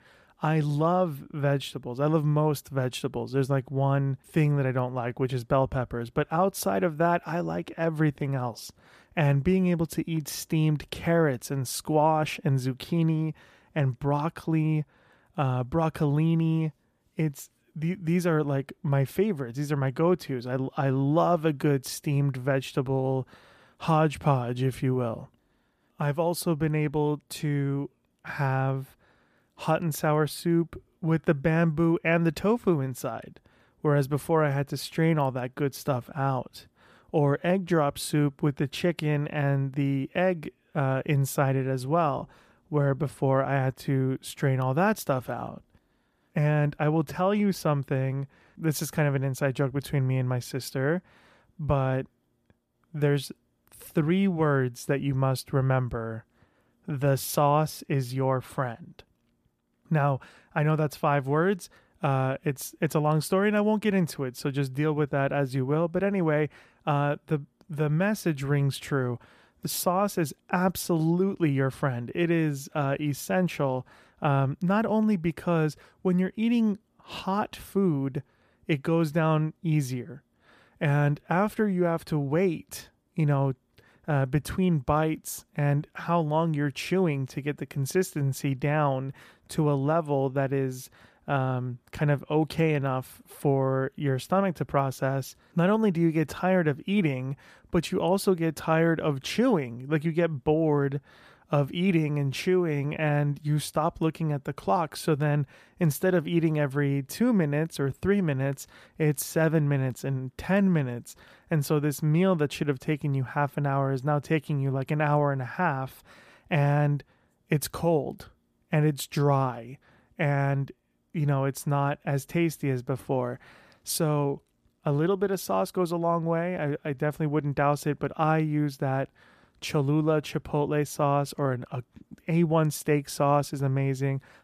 I love vegetables. I love most vegetables. There's like one thing that I don't like, which is bell peppers. But outside of that, I like everything else. And being able to eat steamed carrots and squash and zucchini and broccoli, uh, broccolini, it's. These are like my favorites. These are my go tos. I, I love a good steamed vegetable hodgepodge, if you will. I've also been able to have hot and sour soup with the bamboo and the tofu inside, whereas before I had to strain all that good stuff out, or egg drop soup with the chicken and the egg uh, inside it as well, where before I had to strain all that stuff out. And I will tell you something. This is kind of an inside joke between me and my sister, but there's three words that you must remember. The sauce is your friend. Now I know that's five words. Uh, it's it's a long story, and I won't get into it. So just deal with that as you will. But anyway, uh, the the message rings true. The sauce is absolutely your friend. It is uh, essential. Um, not only because when you're eating hot food, it goes down easier. And after you have to wait, you know, uh, between bites and how long you're chewing to get the consistency down to a level that is um, kind of okay enough for your stomach to process, not only do you get tired of eating, but you also get tired of chewing. Like you get bored. Of eating and chewing, and you stop looking at the clock. So then, instead of eating every two minutes or three minutes, it's seven minutes and 10 minutes. And so, this meal that should have taken you half an hour is now taking you like an hour and a half. And it's cold and it's dry and, you know, it's not as tasty as before. So, a little bit of sauce goes a long way. I, I definitely wouldn't douse it, but I use that. Cholula Chipotle sauce or an a A1 steak sauce is amazing.